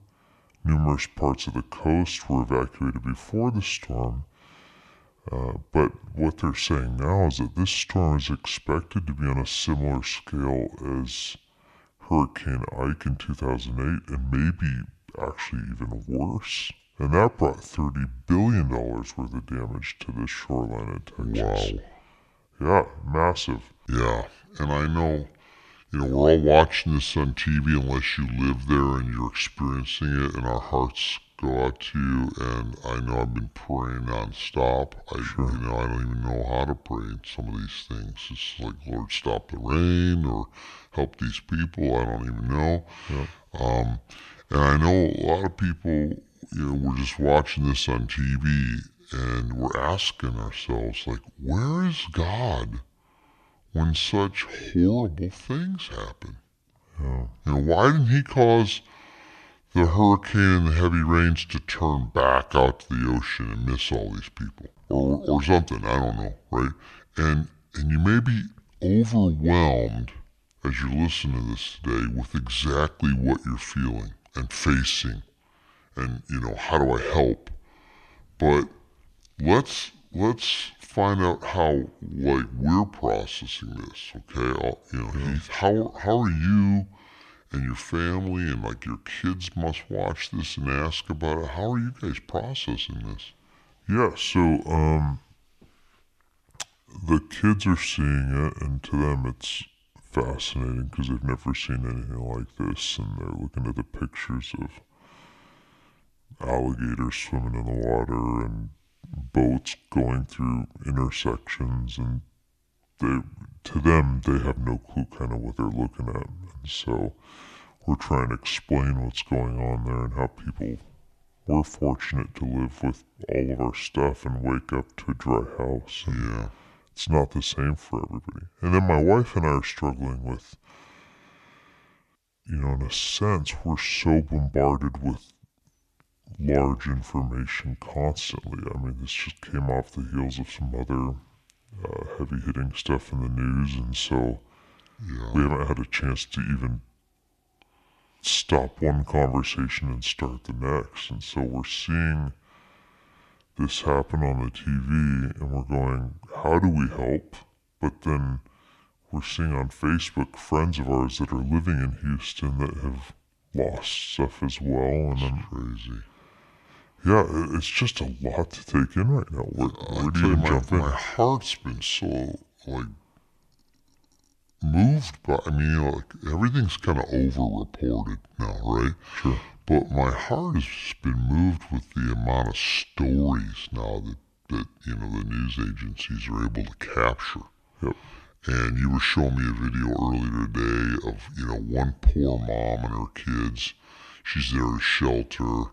numerous parts of the coast were evacuated before the storm uh, but what they're saying now is that this storm is expected to be on a similar scale as hurricane ike in 2008 and maybe actually even worse and that brought 30 billion dollars worth of damage to the shoreline of texas wow yeah massive yeah and i know you know we're all watching this on tv unless you live there and you're experiencing it and our hearts go out to you and i know i've been praying nonstop. stop i sure. you know i don't even know how to pray in some of these things it's like lord stop the rain or help these people i don't even know yeah. um and i know a lot of people you know we're just watching this on tv and we're asking ourselves like where is god when such horrible things happen yeah. You know, why didn't he cause the hurricane and the heavy rains to turn back out to the ocean and miss all these people or or something. I don't know, right? And and you may be overwhelmed as you're listening to this today with exactly what you're feeling and facing. And you know, how do I help? But let's let's find out how like we're processing this, okay? I'll, you know, yeah. Heath, how how are you and your family and like your kids must watch this and ask about it? How are you guys processing this? Yeah, so um the kids are seeing it and to them it's Fascinating because they've never seen anything like this, and they're looking at the pictures of alligators swimming in the water and boats going through intersections. And they, to them, they have no clue kind of what they're looking at. And so we're trying to explain what's going on there and how people. We're fortunate to live with all of our stuff and wake up to a dry house. And yeah, it's not the same for everybody. And then my wife and I are struggling with, you know, in a sense we're so bombarded with large information constantly. I mean, this just came off the heels of some other uh, heavy hitting stuff in the news, and so. Yeah. We haven't had a chance to even stop one conversation and start the next. And so we're seeing this happen on the TV and we're going, how do we help? But then we're seeing on Facebook, friends of ours that are living in Houston that have lost stuff as well. And it's I'm crazy. Yeah. It's just a lot to take in right now. Where, where do you my, jump in? My heart's been so like moved by, I mean, you know, like everything's kind of overreported now. Right. Sure. But my heart has been moved with the amount of stories now that, that you know the news agencies are able to capture yep and you were showing me a video earlier today of you know one poor mom and her kids she's there a shelter yeah.